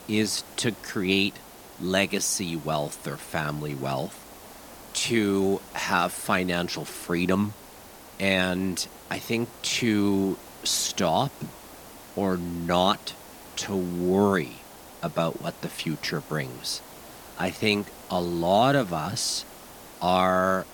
is to create legacy wealth or family wealth, to have financial freedom, and I think to stop or not to worry about what the future brings. I think a lot of us. Are